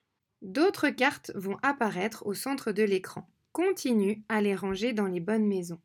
D'autres cartes vont apparaître au centre de l'écran. Continue à les ranger dans les bonnes maisons.